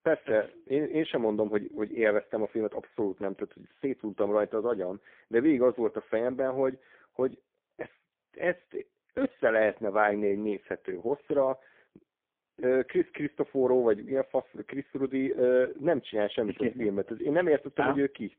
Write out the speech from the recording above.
Persze, ez... én, én, sem mondom, hogy, hogy élveztem a filmet, abszolút nem, tehát hogy szétuntam rajta az agyam, de végig az volt a fejemben, hogy, hogy ez ezt, ezt össze lehetne vágni egy nézhető hosszra. Chris Christoforo vagy mi a Chris Rudy nem csinál semmit az filmet. Én nem értettem, Igen. hogy ő ki.